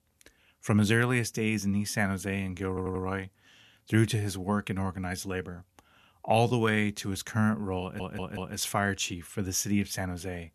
From his earliest days in East San Jose and Gilroy, through to his work in organized labor, all the way to his current role as fire chief for the city of San Jose,